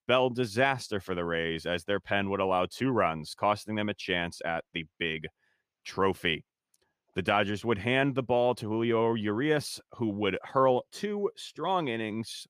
disaster for the Rays, as their pen would allow two runs, costing them a chance at the big trophy. The Dodgers would hand the ball to Julio Urias, who would hurl two strong innings